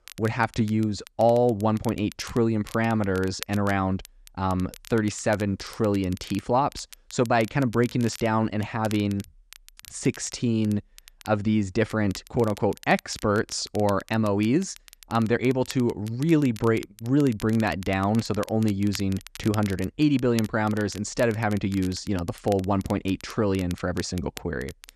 would have to use all 1.8 trillion parameters and around um, 37 trillion t-flops so by kind of breaking this down and having 16 of these different "quote unquote" experts or MOEs, um, they're able to really bring really bring that down. So they're only using 280 billion parameters instead of having to use you know the full 1.8 trillion for every single query.